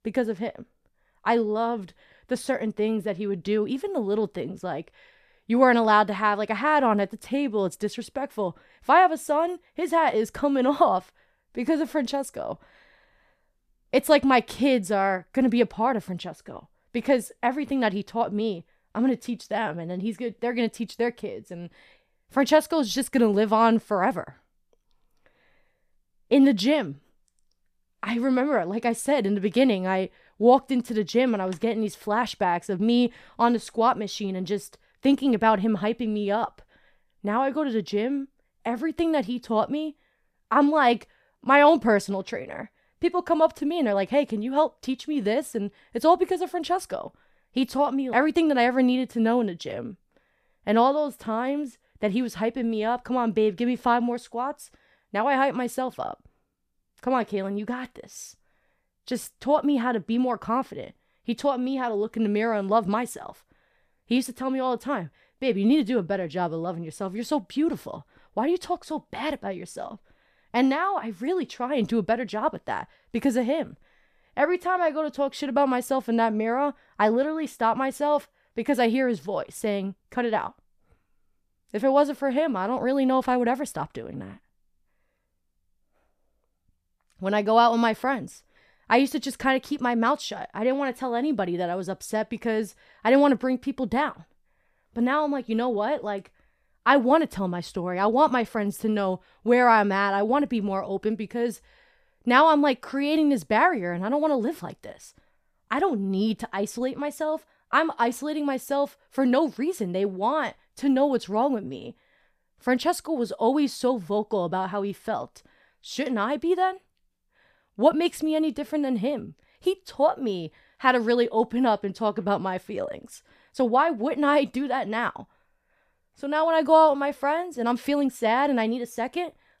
because of him. I loved the certain things that he would do, even the little things like, you weren't allowed to have like a hat on at the table it's disrespectful if i have a son his hat is coming off because of francesco it's like my kids are gonna be a part of francesco because everything that he taught me i'm gonna teach them and then he's good they're gonna teach their kids and francesco is just gonna live on forever. in the gym i remember like i said in the beginning i walked into the gym and i was getting these flashbacks of me on the squat machine and just. Thinking about him hyping me up. Now I go to the gym. Everything that he taught me, I'm like my own personal trainer. People come up to me and they're like, hey, can you help teach me this? And it's all because of Francesco. He taught me everything that I ever needed to know in the gym. And all those times that he was hyping me up, come on, babe, give me five more squats. Now I hype myself up. Come on, Kaylin, you got this. Just taught me how to be more confident. He taught me how to look in the mirror and love myself he used to tell me all the time baby you need to do a better job of loving yourself you're so beautiful why do you talk so bad about yourself and now i really try and do a better job at that because of him every time i go to talk shit about myself in that mirror i literally stop myself because i hear his voice saying cut it out if it wasn't for him i don't really know if i would ever stop doing that when i go out with my friends I used to just kind of keep my mouth shut. I didn't want to tell anybody that I was upset because I didn't want to bring people down. But now I'm like, you know what? Like, I want to tell my story. I want my friends to know where I'm at. I want to be more open because now I'm like creating this barrier and I don't want to live like this. I don't need to isolate myself. I'm isolating myself for no reason. They want to know what's wrong with me. Francesco was always so vocal about how he felt. Shouldn't I be then? what makes me any different than him he taught me how to really open up and talk about my feelings so why wouldn't i do that now so now when i go out with my friends and i'm feeling sad and i need a second